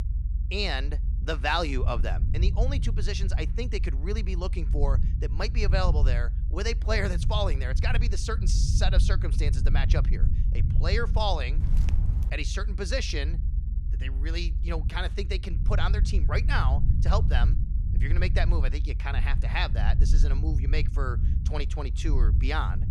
and the value of them. And the only two positions I think they could really be looking for that might be available there with a player that's falling there, it's got to be the certain set of circumstances to match up here. A player falling at a certain position that they really, you know, kind of think they can put on their team right now to help them. If you're going to make that move, I think you kind of have to have that. This isn't a move you make for 2022 or beyond.